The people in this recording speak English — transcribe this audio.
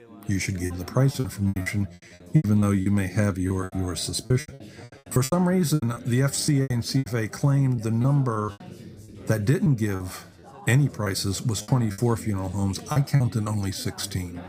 you should give the price information even though you may have your your suspicion for some reason the fca and cfa claimed the number that didn't give any prices was 24 funeral homes. I counted only 16.